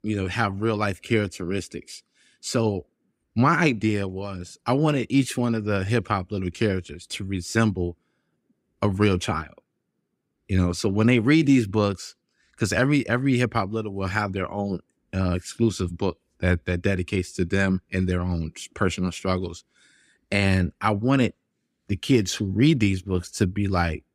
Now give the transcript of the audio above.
you know have real life characteristics so my idea was i wanted each one of the hip hop little characters to resemble a real child you know so when they read these books cuz every every hip hop little will have their own uh, exclusive book that that dedicates to them and their own personal struggles and i wanted the kids who read these books to be like